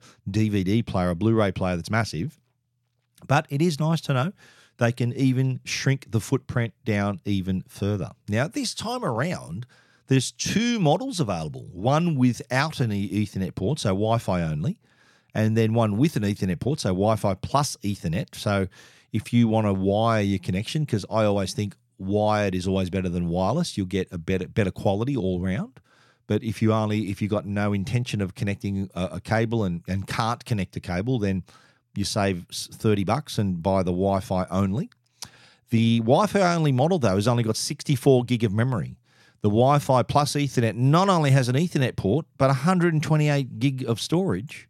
dvd player, a blu-ray player that's massive. but it is nice to know they can even shrink the footprint down even further. now, this time around, there's two models available, one without any ethernet port, so wi-fi only, and then one with an ethernet port, so wi-fi plus ethernet. so if you want to wire your connection, because i always think, wired is always better than wireless you'll get a better better quality all around but if you only if you've got no intention of connecting a, a cable and, and can't connect a cable then you save 30 bucks and buy the wi-fi only the wi-fi only model though has only got 64 gig of memory the wi-fi plus ethernet not only has an ethernet port but 128 gig of storage